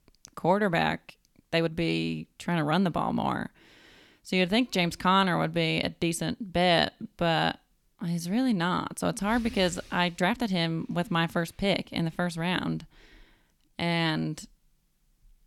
quarterback, they would be trying to run the ball more. So you'd think James Conner would be a decent bet, but he's really not. So it's hard because I drafted him with my first pick in the first round and